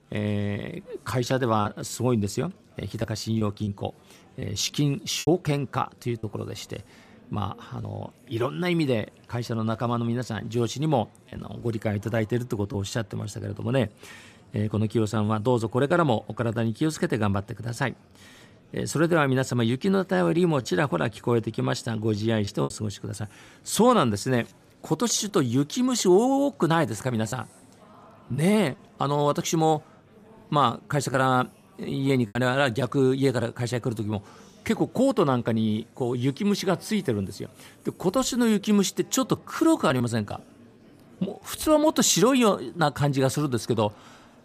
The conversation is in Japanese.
えー、会社ではすごいんですよ、えー、日高信用金庫、えー、資金証券化というところでして、まあ、あのいろんな意味で会社の仲間の皆さん上司にも、えー、のご理解いただいてるということをおっしゃってましたけれどもねえー、この清さんはどうぞこれからもお体に気をつけて頑張ってください。えー、それでは皆様雪のたえよりもちらほら聞こえてきました。ご自愛してお過ごしください。そうなんですね。今年と雪虫多くないですか皆さん。ねえあの私もまあ会社から家にかば、ね、逆家から会社に来る時も結構コートなんかにこう雪虫がついてるんですよ。で今年の雪虫ってちょっと黒くありませんか。もう普通はもっと白いような感じがするんですけど。